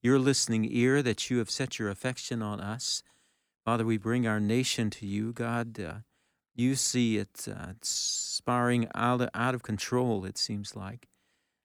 your listening ear, that you have set your affection on us. Father, we bring our nation to you, God. Uh, you see it uh, sparring out of control, it seems like,